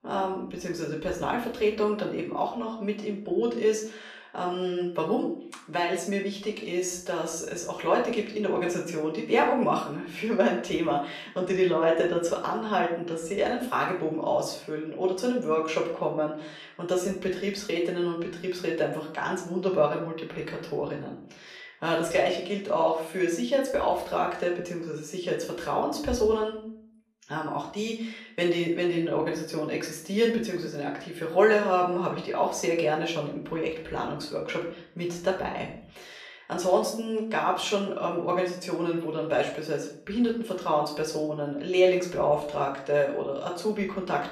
ähm, bzw. Personalvertretung dann eben auch noch mit im Boot ist. Ähm, warum? weil es mir wichtig ist dass es auch leute gibt in der organisation die werbung machen für mein thema und die die leute dazu anhalten dass sie einen fragebogen ausfüllen oder zu einem workshop kommen und das sind betriebsrätinnen und betriebsräte einfach ganz wunderbare multiplikatorinnen. das gleiche gilt auch für sicherheitsbeauftragte bzw. sicherheitsvertrauenspersonen um, auch die wenn die wenn die in der Organisation existieren bzw. eine aktive Rolle haben, habe ich die auch sehr gerne schon im Projektplanungsworkshop mit dabei. Ansonsten gab es schon ähm, Organisationen, wo dann beispielsweise Behindertenvertrauenspersonen, Lehrlingsbeauftragte oder